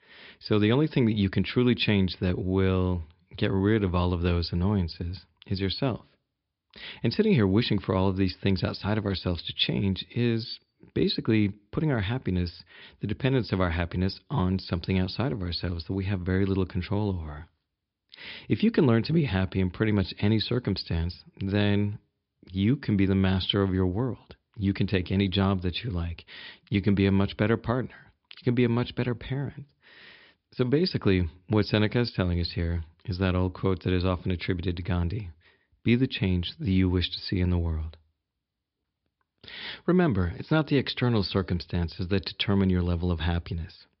So, the only thing that you can truly change that will get rid of all of those annoyances is yourself. And sitting here wishing for all of these things outside of ourselves to change is basically putting our happiness, the dependence of our happiness, on something outside of ourselves that we have very little control over. If you can learn to be happy in pretty much any circumstance, then you can be the master of your world. You can take any job that you like, you can be a much better partner. You can be a much better parent. So basically, what Seneca is telling us here is that old quote that is often attributed to Gandhi be the change that you wish to see in the world. Remember, it's not the external circumstances that determine your level of happiness.